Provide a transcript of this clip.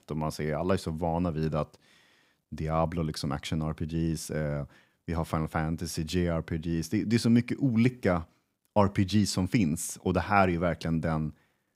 Och man ser Alla är så vana vid att Diablo, liksom action-RPGs... Eh, vi har Final Fantasy, JRPGs, Det, det är så mycket olika RPG som finns. och Det här är ju verkligen den